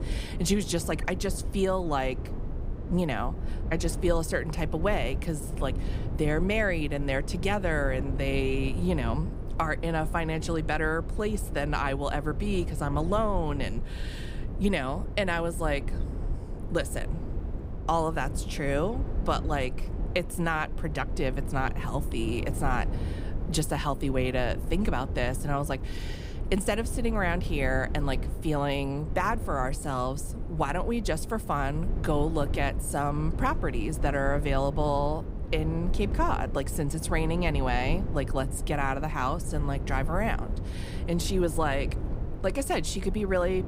And she was just like I just feel like, you know, I just feel a certain type of way cuz like they're married and they're together and they, you know, are in a financially better place than I will ever be cuz I'm alone and you know, and I was like, listen. All of that's true, but like it's not productive, it's not healthy, it's not just a healthy way to think about this. And I was like, instead of sitting around here and like feeling bad for ourselves, why don't we just for fun go look at some properties that are available in Cape Cod? Like, since it's raining anyway, like, let's get out of the house and like drive around. And she was like, like I said, she could be really